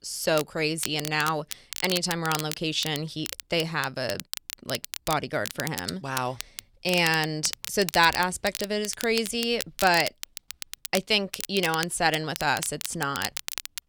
so crazy and now anytime we're on location he they have a like bodyguard for him wow and so that aspect of it is crazy but I think you know on set and with us, it's not.